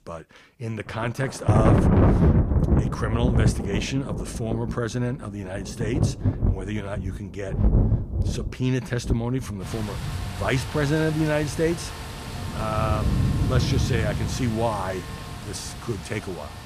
but in the context of a criminal investigation of the former president of the United States and whether or not you can get subpoena testimony from the former vice president of the United States. Um, let's just say I can see why this could take a while.